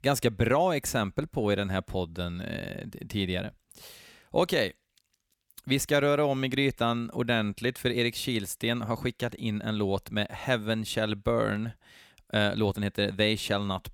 ganska bra exempel på i den här podden eh, d- tidigare. Okej. Okay. Vi ska röra om i grytan ordentligt, för Erik Kihlsten har skickat in en låt med Heaven Shall Burn. Låten heter They Shall Not